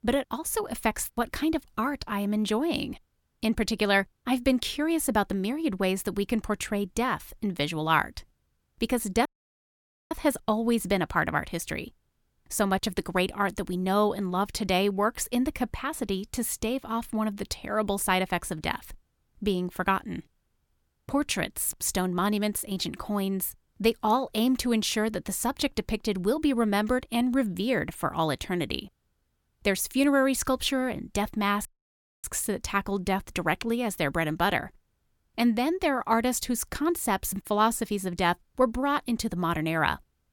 but it also affects what kind of art I am enjoying. In particular, I've been curious about the myriad ways that we can portray death in visual art, because death has always been a part of art history. So much of the great art that we know and love today works in the capacity to stave off one of the terrible side effects of death, being forgotten. Portraits, stone monuments, ancient coins, they all aim to ensure that the subject depicted will be remembered and revered for all eternity. There's funerary sculpture and death masks that tackle death directly as their bread and butter. And then there are artists whose concepts and philosophies of death were brought into the modern era.